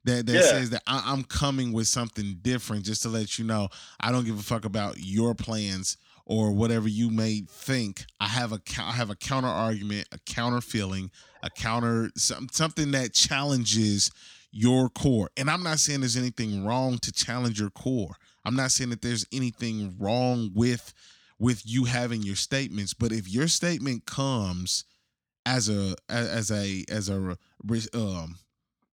That that yeah. says that I, I'm coming with something different. Just to let you know, I don't give a fuck about your plans or whatever you may think i have a counter argument a counter feeling a counter something that challenges your core and i'm not saying there's anything wrong to challenge your core i'm not saying that there's anything wrong with with you having your statements but if your statement comes as a as a as a um response.